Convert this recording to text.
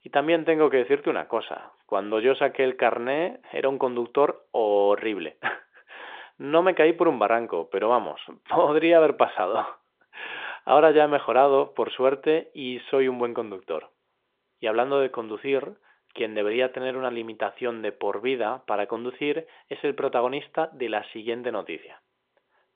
Y también tengo que decirte una cosa. Cuando yo saqué el carné, era un conductor horrible. no me caí por un barranco, pero vamos, podría haber pasado. Ahora ya he mejorado, por suerte, y soy un buen conductor. Y hablando de conducir, quien debería tener una limitación de por vida para conducir es el protagonista de la siguiente noticia.